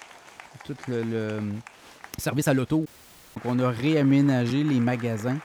tout le, le service à l'auto Donc, on a réaménagé les magasins.